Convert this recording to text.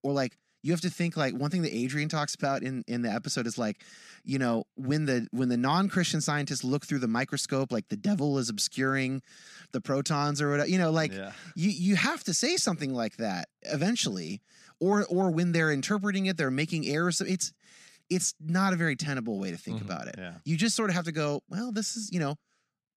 or like, you have to think like one thing that Adrian talks about in, in the episode is like, you know, when the when the non Christian scientists look through the microscope, like the devil is obscuring the protons or whatever, you know, like yeah. you you have to say something like that eventually, or or when they're interpreting it, they're making errors. It's it's not a very tenable way to think mm-hmm. about it. Yeah. You just sort of have to go. Well, this is you know,